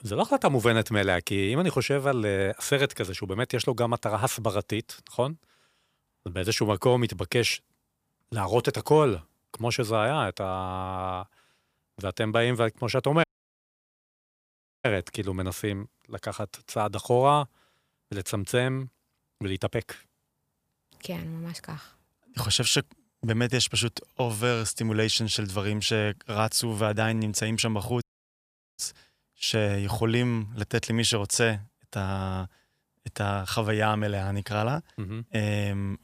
זה לא החלטה מובנת מאליה, כי אם אני חושב על סרט כזה, שהוא באמת, יש לו גם מטרה הסברתית, נכון? באיזשהו מקום מתבקש להראות את הכל, כמו שזה היה, את ה... ואתם באים, וכמו שאת אומרת, כאילו, מנסים לקחת צעד אחורה, לצמצם ולהתאפק. כן, ממש כך. אני חושב שבאמת יש פשוט over stimulation של דברים שרצו ועדיין נמצאים שם בחוץ, שיכולים לתת למי שרוצה את ה... את החוויה המלאה, נקרא לה. Mm-hmm. Um,